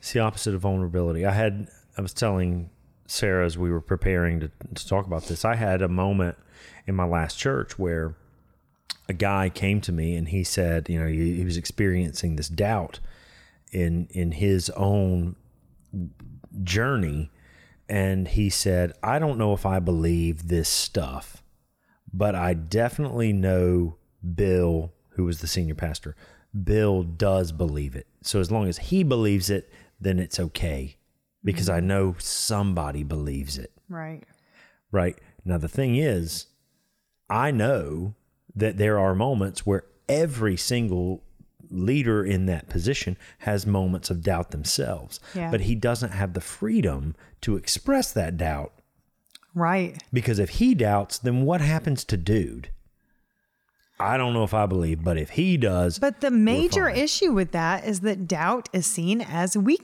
it's the opposite of vulnerability i had i was telling sarah as we were preparing to, to talk about this i had a moment in my last church where a guy came to me and he said you know he, he was experiencing this doubt in, in his own journey and he said i don't know if i believe this stuff but i definitely know bill who was the senior pastor bill does believe it so as long as he believes it then it's okay because i know somebody believes it right right now the thing is i know that there are moments where every single Leader in that position has moments of doubt themselves, yeah. but he doesn't have the freedom to express that doubt, right? Because if he doubts, then what happens to dude? I don't know if I believe, but if he does, but the major issue with that is that doubt is seen as